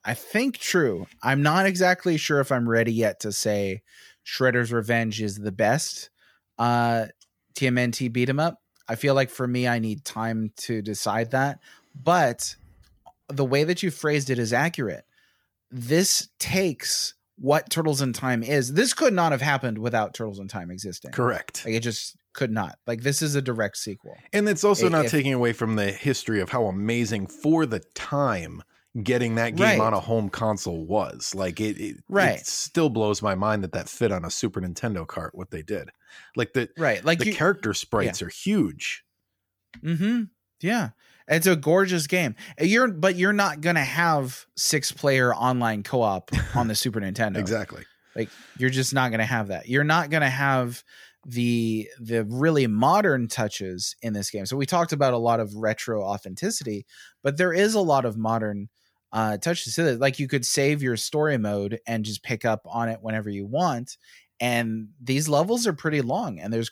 I think true. I'm not exactly sure if I'm ready yet to say Shredder's Revenge is the best. Uh, TMNT beat him up. I feel like for me, I need time to decide that. But the way that you phrased it is accurate. This takes what Turtles in Time is. This could not have happened without Turtles in Time existing. Correct. Like, it just could not. Like, this is a direct sequel. And it's also a- not taking sequel. away from the history of how amazing for the time. Getting that game right. on a home console was like it. it right. It still blows my mind that that fit on a Super Nintendo cart. What they did, like that. Right. Like the you, character sprites yeah. are huge. Hmm. Yeah. It's a gorgeous game. You're, but you're not gonna have six player online co-op on the Super Nintendo. Exactly. Like you're just not gonna have that. You're not gonna have the the really modern touches in this game. So we talked about a lot of retro authenticity, but there is a lot of modern. Uh, touch to see that, like you could save your story mode and just pick up on it whenever you want. And these levels are pretty long and there's